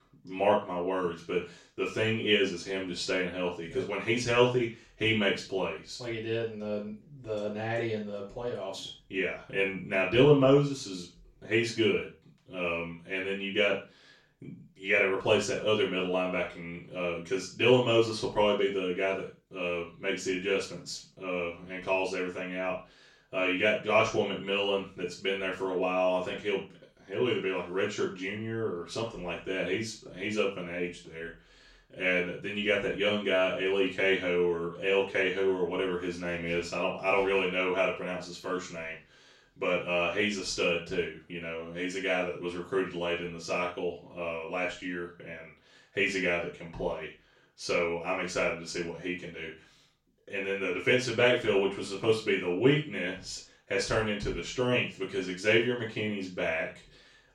Mark my words. But the thing is, is him just staying healthy. Because yep. when he's healthy, he makes plays. Like he did in the the Natty in the playoffs. Yeah. And now Dylan Moses is he's good. Um, and then you've got you got to replace that other middle linebacker because uh, Dylan Moses will probably be the guy that uh, makes the adjustments uh, and calls everything out. Uh, you got Joshua McMillan that's been there for a while. I think he'll he'll either be like a redshirt junior or something like that. He's he's up in age there. And then you got that young guy, a. Lee Cahoe or L. Cahoe or whatever his name is. I don't I don't really know how to pronounce his first name. But uh, he's a stud too. You know, he's a guy that was recruited late in the cycle uh, last year, and he's a guy that can play. So I'm excited to see what he can do. And then the defensive backfield, which was supposed to be the weakness, has turned into the strength because Xavier McKinney's back.